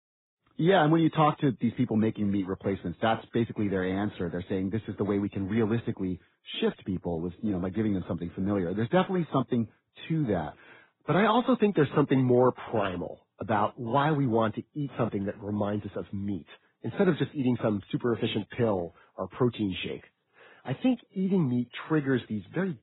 Yeah and when you talk to these people making meat replacements that's basically their answer they're saying this is the way we can realistically shift people with you know by giving them something familiar there's definitely something to that but I also think there's something more primal about why we want to eat something that reminds us of meat, instead of just eating some super efficient pill or protein shake. I think eating meat triggers these very